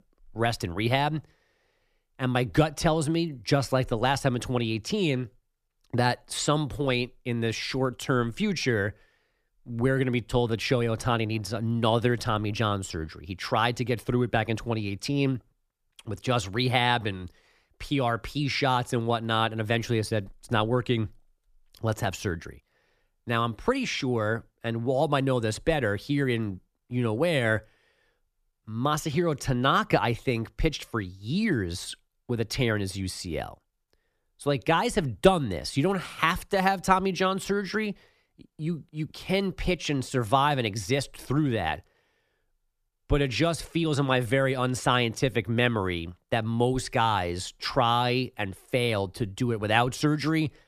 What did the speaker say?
rest and rehab. And my gut tells me just like the last time in 2018 that some point in the short term future, we're going to be told that Shohei Otani needs another Tommy John surgery. He tried to get through it back in 2018 with just rehab and PRP shots and whatnot, and eventually, I it said it's not working. Let's have surgery. Now I'm pretty sure, and we'll all might know this better here in you know where Masahiro Tanaka I think pitched for years with a tear in his UCL. So like guys have done this. You don't have to have Tommy John surgery. You you can pitch and survive and exist through that. But it just feels in my very unscientific memory that most guys try and fail to do it without surgery,